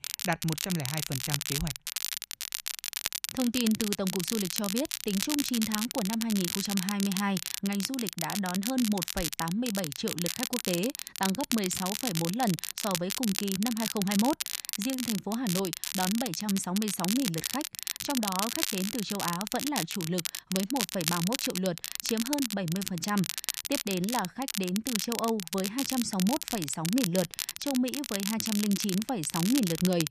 đạt 102% kế hoạch. Thông tin từ Tổng cục Du lịch cho biết, tính chung 9 tháng của năm 2022, ngành du lịch đã đón hơn 1,87 triệu lượt khách quốc tế, tăng gấp 16,4 lần so với cùng kỳ năm 2021. Riêng thành phố Hà Nội đón 766.000 lượt khách, trong đó khách đến từ châu Á vẫn là chủ lực với 1,31 triệu lượt, chiếm hơn 70%. Tiếp đến là khách đến từ châu Âu với 261,6 nghìn lượt, châu Mỹ với 209,6 nghìn lượt người.